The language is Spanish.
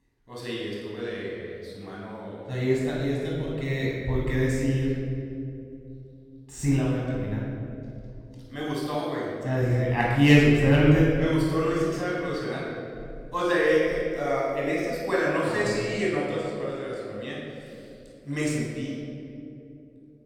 O sea, y estuve de su mano. O sea, ahí está. ¿Y esta, y esta ¿por, qué, por qué decir. Sí la voy a terminar, güey? Me gustó, güey. O sea, dice, aquí es, güey. O sea, realmente... Me gustó, no hice examen profesional. O sea, eh, eh, uh, en esta escuela, no Ajá. sé si en otras escuelas de gastronomía, me sentí.